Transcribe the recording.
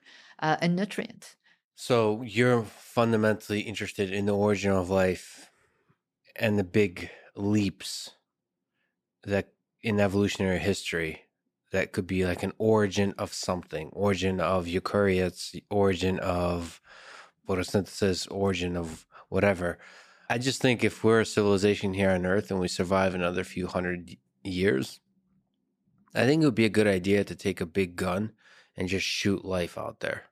uh, and nutrients. So you're fundamentally interested in the origin of life and the big leaps that in evolutionary history. That could be like an origin of something, origin of eukaryotes, origin of photosynthesis, origin of whatever. I just think if we're a civilization here on Earth and we survive another few hundred years, I think it would be a good idea to take a big gun and just shoot life out there,